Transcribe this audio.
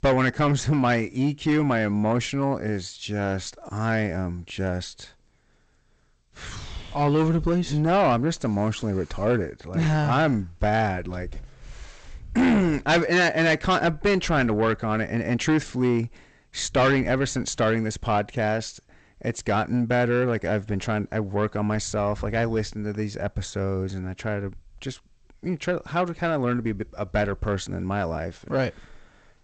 but when it comes to my EQ, my emotional is just. I am just all over the place. No, I'm just emotionally retarded. Like uh-huh. I'm bad. Like I've and I, I can I've been trying to work on it, and, and truthfully starting ever since starting this podcast it's gotten better like i've been trying i work on myself like i listen to these episodes and i try to just you know try how to kind of learn to be a better person in my life right